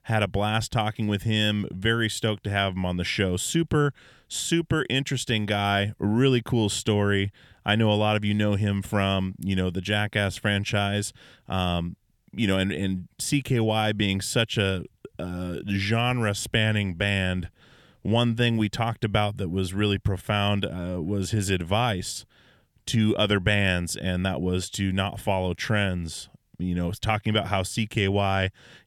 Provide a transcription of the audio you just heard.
Had a blast talking with him. Very stoked to have him on the show. Super, super interesting guy. Really cool story. I know a lot of you know him from, you know, the Jackass franchise. Um, you know, and and CKY being such a, a genre-spanning band. One thing we talked about that was really profound uh, was his advice to other bands, and that was to not follow trends. You know, talking about how CKY